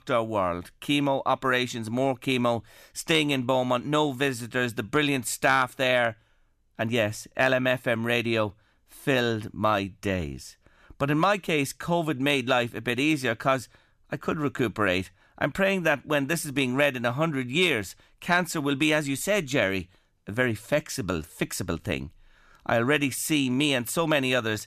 our world. Chemo operations, more chemo, staying in Beaumont, no visitors, the brilliant staff there. And yes, LMFM radio filled my days. But in my case, COVID made life a bit easier because I could recuperate i'm praying that when this is being read in a hundred years cancer will be as you said jerry a very flexible, fixable thing i already see me and so many others